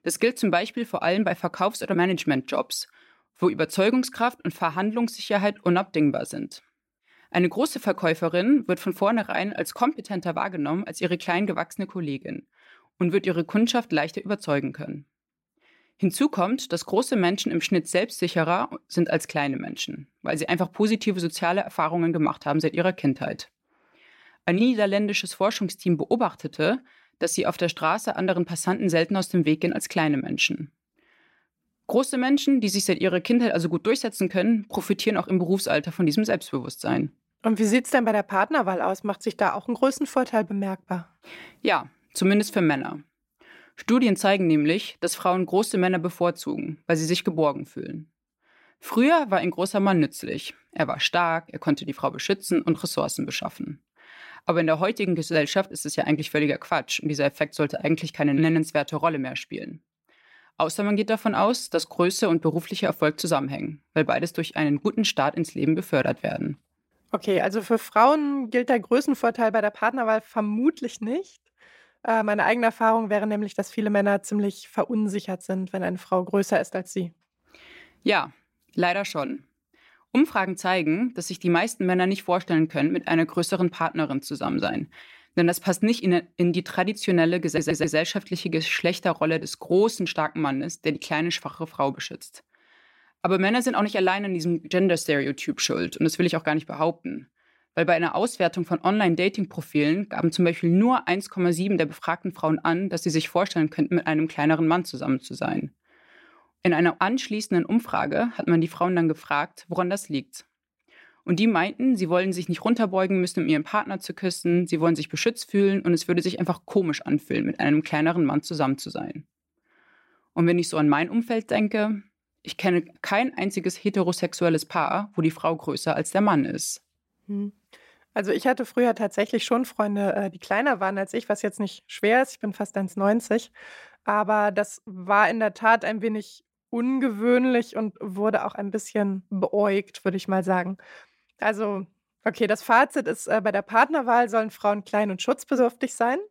Das gilt zum Beispiel vor allem bei Verkaufs- oder Managementjobs, wo Überzeugungskraft und Verhandlungssicherheit unabdingbar sind. Eine große Verkäuferin wird von vornherein als kompetenter wahrgenommen als ihre klein gewachsene Kollegin und wird ihre Kundschaft leichter überzeugen können. Hinzu kommt, dass große Menschen im Schnitt selbstsicherer sind als kleine Menschen, weil sie einfach positive soziale Erfahrungen gemacht haben seit ihrer Kindheit. Ein niederländisches Forschungsteam beobachtete, dass sie auf der Straße anderen Passanten selten aus dem Weg gehen als kleine Menschen. Große Menschen, die sich seit ihrer Kindheit also gut durchsetzen können, profitieren auch im Berufsalter von diesem Selbstbewusstsein. Und wie sieht es denn bei der Partnerwahl aus? Macht sich da auch einen Größenvorteil bemerkbar? Ja, zumindest für Männer. Studien zeigen nämlich, dass Frauen große Männer bevorzugen, weil sie sich geborgen fühlen. Früher war ein großer Mann nützlich. Er war stark, er konnte die Frau beschützen und Ressourcen beschaffen. Aber in der heutigen Gesellschaft ist es ja eigentlich völliger Quatsch und dieser Effekt sollte eigentlich keine nennenswerte Rolle mehr spielen. Außer man geht davon aus, dass Größe und beruflicher Erfolg zusammenhängen, weil beides durch einen guten Start ins Leben befördert werden okay, also für frauen gilt der größenvorteil bei der partnerwahl vermutlich nicht. meine eigene erfahrung wäre nämlich, dass viele männer ziemlich verunsichert sind, wenn eine frau größer ist als sie. ja, leider schon. umfragen zeigen, dass sich die meisten männer nicht vorstellen können, mit einer größeren partnerin zusammen zu sein. denn das passt nicht in die traditionelle gesellschaftliche geschlechterrolle des großen starken mannes, der die kleine schwache frau beschützt. aber männer sind auch nicht allein in diesem Gender-Stereotyp schuld, und das will ich auch gar nicht behaupten. Weil bei einer Auswertung von Online-Dating-Profilen gaben zum Beispiel nur 1,7 der befragten Frauen an, dass sie sich vorstellen könnten, mit einem kleineren Mann zusammen zu sein. In einer anschließenden Umfrage hat man die Frauen dann gefragt, woran das liegt. Und die meinten, sie wollen sich nicht runterbeugen müssen, um ihren Partner zu küssen, sie wollen sich beschützt fühlen und es würde sich einfach komisch anfühlen, mit einem kleineren Mann zusammen zu sein. Und wenn ich so an mein Umfeld denke, ich kenne kein einziges heterosexuelles Paar, wo die Frau größer als der Mann ist. Also ich hatte früher tatsächlich schon Freunde, die kleiner waren als ich, was jetzt nicht schwer ist, ich bin fast 1,90, aber das war in der Tat ein wenig ungewöhnlich und wurde auch ein bisschen beäugt, würde ich mal sagen. Also okay, das Fazit ist, bei der Partnerwahl sollen Frauen klein und schutzbedürftig sein